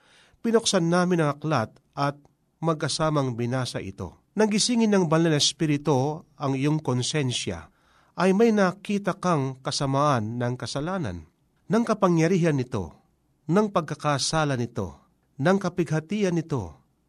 pinuksan namin ang aklat at magkasamang binasa ito. Nang gisingin ng banal na Espiritu ang iyong konsensya ay may nakita kang kasamaan ng kasalanan, ng kapangyarihan nito, ng pagkakasalan nito. Nang kapighatian ito